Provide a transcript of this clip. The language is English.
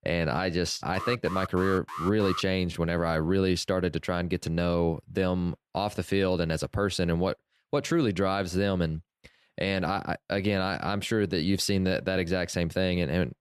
and i just i think that my career really changed whenever i really started to try and get to know them off the field and as a person and what what truly drives them and and i, I again I, i'm sure that you've seen that that exact same thing and, and